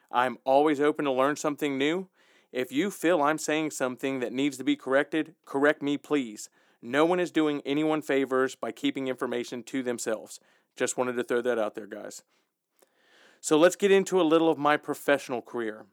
I'm always open to learn something new. If you feel I'm saying something that needs to be corrected, correct me, please. No one is doing anyone favors by keeping information to themselves. Just wanted to throw that out there, guys. So let's get into a little of my professional career.